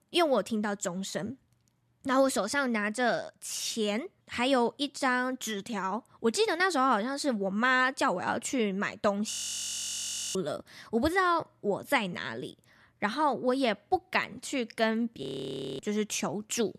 ，因为我听到钟声。然后我手上拿着钱。还有一张纸条，我记得那时候好像是我妈叫我要去买东了，我不知道我在哪里，然后我也不敢去跟别就是求助